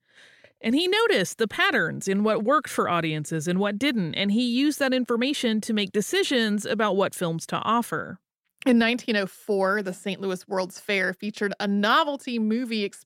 And he noticed the patterns in what worked for audiences and what didn't, and he used that information to make decisions about what films to offer in 1904 the st louis world's fair featured a novelty movie